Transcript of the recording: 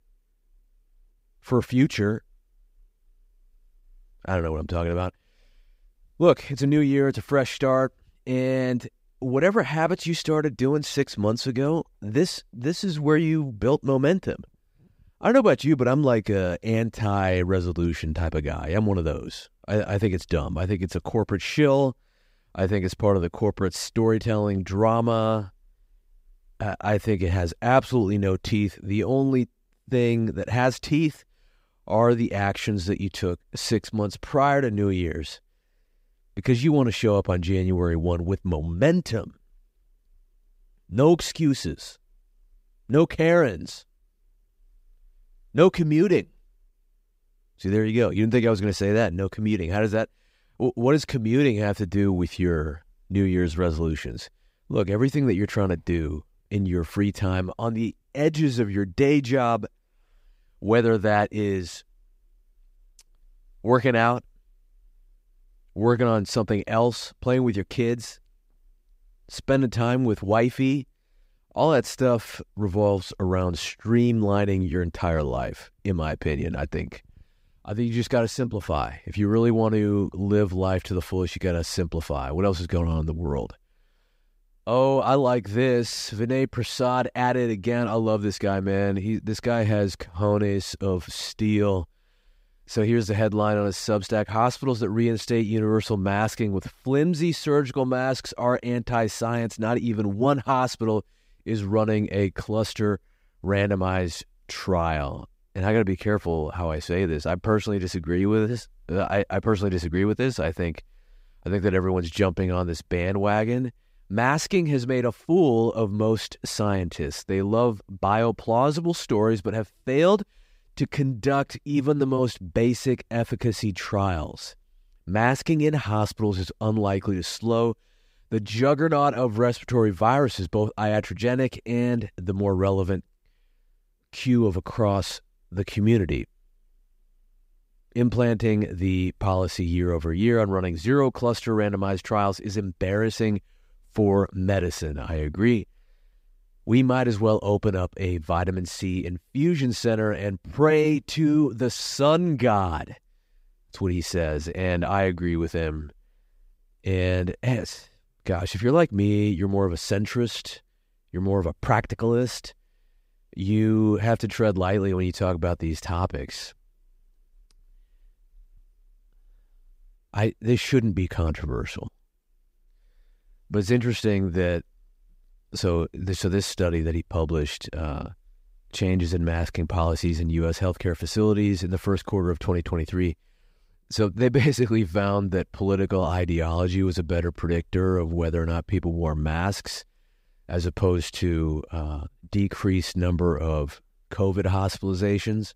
for future. I don't know what I'm talking about. Look, it's a new year, it's a fresh start, and whatever habits you started doing six months ago, this this is where you built momentum. I don't know about you, but I'm like an anti-resolution type of guy. I'm one of those. I, I think it's dumb. I think it's a corporate shill. I think it's part of the corporate storytelling drama. I think it has absolutely no teeth. The only thing that has teeth are the actions that you took six months prior to New Year's because you want to show up on January 1 with momentum. No excuses. No Karens. No commuting. See, there you go. You didn't think I was going to say that. No commuting. How does that? What does commuting have to do with your New Year's resolutions? Look, everything that you're trying to do in your free time on the edges of your day job, whether that is working out, working on something else, playing with your kids, spending time with wifey, all that stuff revolves around streamlining your entire life, in my opinion, I think. I think you just got to simplify. If you really want to live life to the fullest, you got to simplify. What else is going on in the world? Oh, I like this. Vinay Prasad added again. I love this guy, man. He, this guy has cojones of steel. So here's the headline on his Substack Hospitals that reinstate universal masking with flimsy surgical masks are anti science. Not even one hospital is running a cluster randomized trial. And I gotta be careful how I say this. I personally disagree with this. I, I personally disagree with this. I think I think that everyone's jumping on this bandwagon. Masking has made a fool of most scientists. They love bioplausible stories, but have failed to conduct even the most basic efficacy trials. Masking in hospitals is unlikely to slow the juggernaut of respiratory viruses, both iatrogenic and the more relevant cue of across cross the community implanting the policy year over year on running zero cluster randomized trials is embarrassing for medicine i agree we might as well open up a vitamin c infusion center and pray to the sun god that's what he says and i agree with him and yes, gosh if you're like me you're more of a centrist you're more of a practicalist you have to tread lightly when you talk about these topics i they shouldn't be controversial but it's interesting that so this, so this study that he published uh, changes in masking policies in us healthcare facilities in the first quarter of 2023 so they basically found that political ideology was a better predictor of whether or not people wore masks as opposed to uh decreased number of COVID hospitalizations.